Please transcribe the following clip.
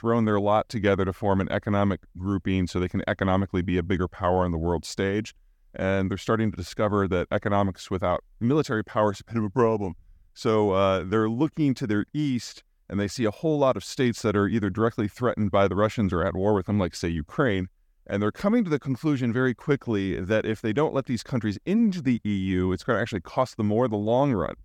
their lot together to form an economic grouping so they can economically be a bigger power on the world stage. And they're starting to discover that economics without military power is a bit of a problem. So uh, they're looking to their east, and they see a whole lot of states that are either directly threatened by the Russians or at war with them, like say Ukraine. And they're coming to the conclusion very quickly that if they don't let these countries into the EU, it's going to actually cost them more in the long run.